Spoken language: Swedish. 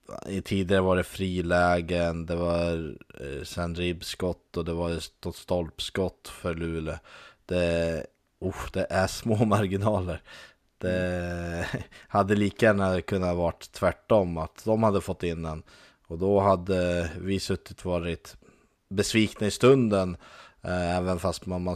I tidigare var det frilägen, det var eh, sandribskott och det var ett stolpskott för Luleå. Det, oh, det är små marginaler. Det hade lika gärna kunnat vara tvärtom, att de hade fått in den. Och då hade vi suttit varit besvikna i stunden. Även fast man,